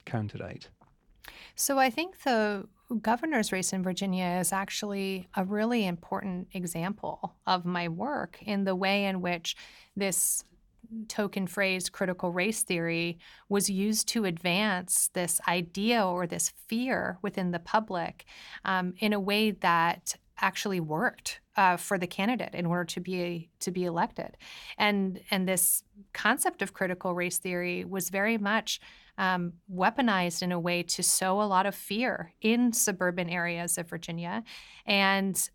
candidate. So I think the governor's race in Virginia is actually a really important example of my work in the way in which this token phrase critical race theory was used to advance this idea or this fear within the public um, in a way that actually worked. Uh, for the candidate in order to be to be elected, and and this concept of critical race theory was very much um, weaponized in a way to sow a lot of fear in suburban areas of Virginia, and